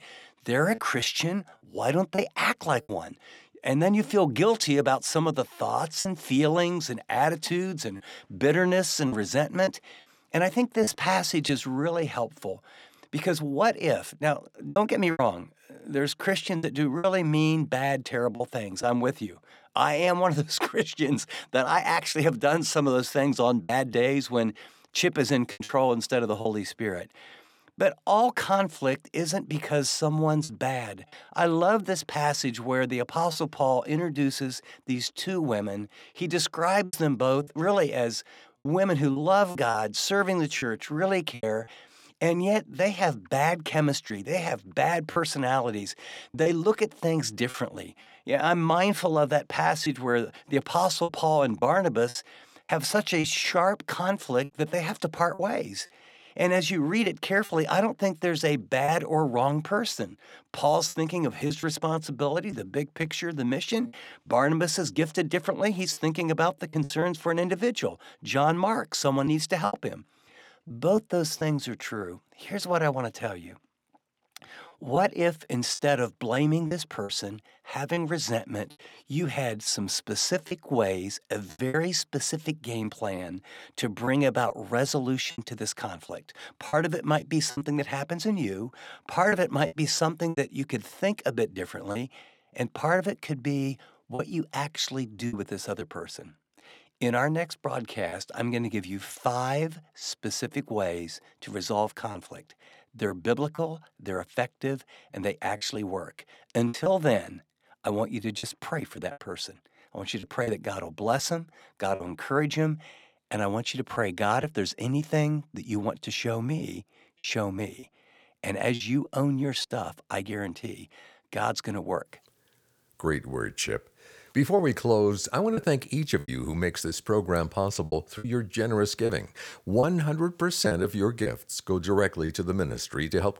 they're a Christian. Why don't they act like one? And then you feel guilty about some of the thoughts and feelings and attitudes and bitterness and resentment. And I think this passage is really helpful because what if? Now, don't get me wrong, there's Christians that do really mean, bad, terrible things. I'm with you. I am one of those Christians that I actually have done some of those things on bad days when Chip is in control instead of the Holy Spirit. But all conflict isn't because someone's bad. I love this passage where the Apostle Paul introduces these two women. He describes them both really as women who love God, serving the church, really care, and yet they have bad chemistry, they have bad personalities, they look at things differently. Yeah, I'm mindful of that passage where the Apostle Paul and Barnabas have such a sharp conflict that they have to part ways. And as you read it carefully, I don't think there's a bad or wrong person. Paul's thinking of his responsibility, the big picture, the mission. Barnabas is gifted differently. He's thinking about the concerns for an individual. John Mark, someone needs to help him. Both those things are true. Here's what I want to tell you. What if instead of blaming this person, having resentment, you had some specific ways, a very specific game plan to bring about resolution to this conflict? Part of it might be something that happens in you, part of it might be something that you could think a bit differently, and part of it could be what you actually do with this other person. In our next broadcast, I'm going to give you five specific ways to resolve conflict. They're biblical, they're effective, and they actually work. Until then, I want you to just pray for that person. I want you to pray that God will bless him, God will encourage him, and I want you to pray, God, if there's anything that you want to show me, show me. And as you own your stuff, I guarantee God's going to work. Great word, Chip. Before we close, I want to thank each of you who makes this program possible through your generous giving. 100% of your gifts go directly to the ministry to help